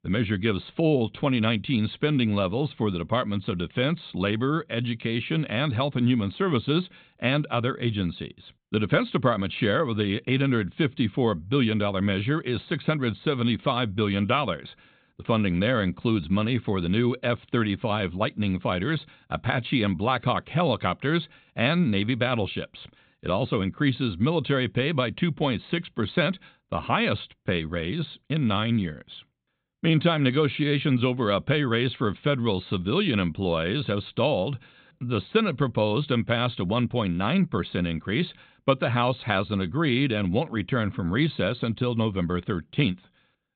The measure gives full 2019 spending levels for the Departments of Defense, Labor, Education, and Health and Human Services and other agencies. The Defense Department's share of the $854 billion measure is $675 billion the funding there includes money for the new f-35 lightning fighters apache and blackhawk helicopters and navy battleships it also increases military pay by 2.6 percent the highest pay raise in nine years meantime negotiations over a pay raise for federal civilian employees have stalled the senate proposed and passed a 1.9 percent increase but the house hasn't agreed and won't return from recess until november 13th